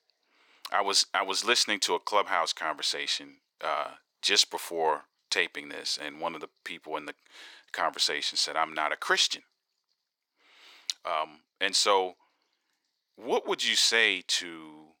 I was I was listening to a clubhouse conversation uh, just before. Taping this, and one of the people in the conversation said, I'm not a Christian. Um, and so, what would you say to